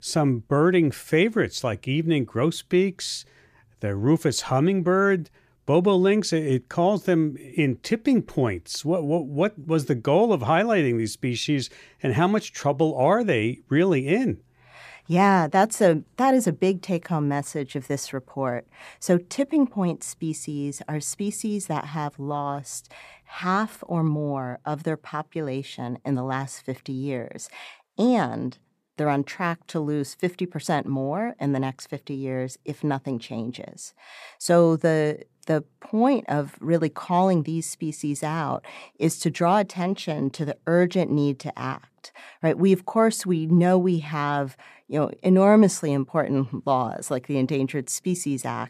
some birding favorites like evening grosbeaks, the rufous hummingbird. Bobo links it calls them in tipping points. What, what what was the goal of highlighting these species, and how much trouble are they really in? Yeah, that's a that is a big take home message of this report. So tipping point species are species that have lost half or more of their population in the last fifty years, and they're on track to lose fifty percent more in the next fifty years if nothing changes. So the the point of really calling these species out is to draw attention to the urgent need to act right we of course we know we have you know enormously important laws like the endangered species